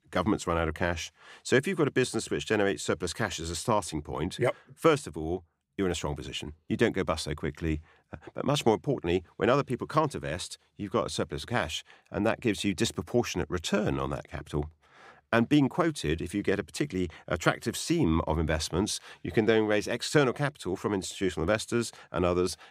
governments run out of cash. So if you've got a business which generates surplus cash as a starting point, yep. first of all, you're in a strong position you don't go bust so quickly but much more importantly when other people can't invest you've got a surplus of cash and that gives you disproportionate return on that capital and being quoted if you get a particularly attractive seam of investments you can then raise external capital from institutional investors and others